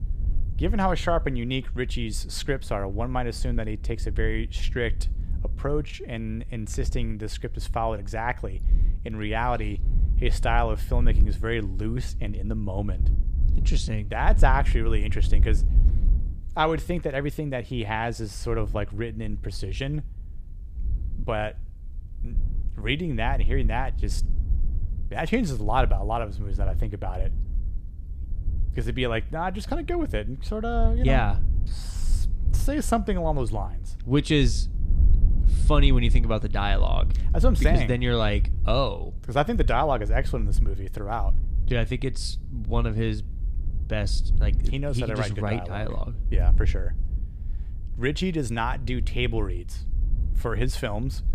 given how sharp and unique Richie's scripts are, one might assume that he takes a very strict approach in insisting the script is followed exactly. In reality. His style of filmmaking is very loose and in the moment. Interesting. That's actually really interesting because I would think that everything that he has is sort of like written in precision. But reading that and hearing that just that changes a lot about a lot of his movies that I think about it. Because it'd be like, nah, just kind of go with it and sort of, yeah, know, s- say something along those lines, which is. Funny when you think about the dialogue. That's what I'm because saying. then you're like, oh. Because I think the dialogue is excellent in this movie throughout. Dude, I think it's one of his best. like He knows how to write, write dialogue. dialogue. Yeah, for sure. Richie does not do table reads for his films,